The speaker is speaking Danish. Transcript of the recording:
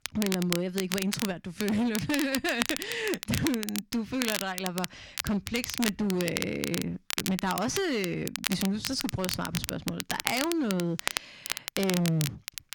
en eller anden måde. Jeg ved ikke, hvor introvert du føler. du, du føler, at eller er, at der er kompleks, men du, øh, men der er også... Øh, hvis vi nu så skal prøve at svare på spørgsmålet. Der er jo noget... Øh,